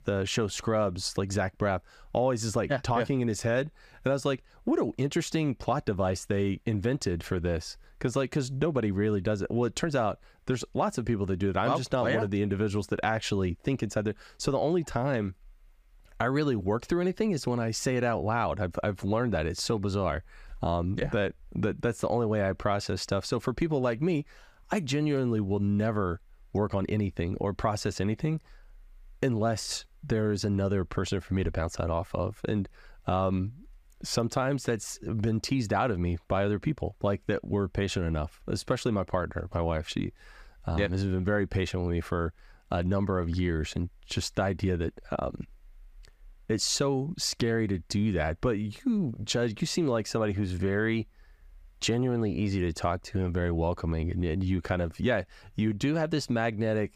the show Scrubs, like Zach Braff, always is like yeah, talking yeah. in his head. And I was like, what an interesting plot device they invented for this, because like, because nobody really does it. Well, it turns out there's lots of people that do it. I'm oh, just not oh, yeah. one of the individuals that actually think inside there. So the only time I really work through anything is when I say it out loud. I've, I've learned that it's so bizarre, but um, yeah. that, that that's the only way I process stuff. So for people like me i genuinely will never work on anything or process anything unless there's another person for me to bounce that off of and um sometimes that's been teased out of me by other people like that were patient enough especially my partner my wife she um, yep. has been very patient with me for a number of years and just the idea that um, it's so scary to do that but you judge you seem like somebody who's very genuinely easy to talk to and very welcoming and you kind of yeah you do have this magnetic uh,